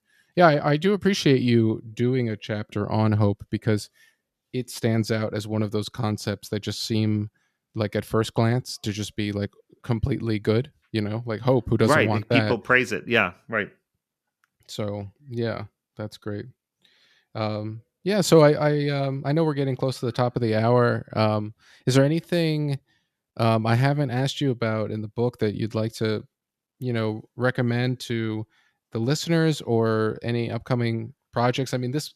yeah I, I do appreciate you doing a chapter on hope because it stands out as one of those concepts that just seem like at first glance to just be like completely good you know like hope who doesn't right. want that? people praise it yeah right so yeah that's great um, yeah so i I, um, I know we're getting close to the top of the hour um, is there anything um, i haven't asked you about in the book that you'd like to you know recommend to the listeners or any upcoming projects. I mean, this